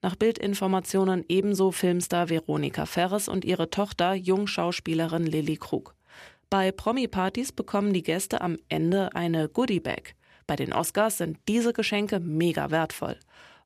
nach Bildinformationen ebenso Filmstar Veronika Ferres und ihre Tochter Jungschauspielerin Lilly Krug. Bei Promi-Partys bekommen die Gäste am Ende eine Goodie-Bag. Bei den Oscars sind diese Geschenke mega wertvoll.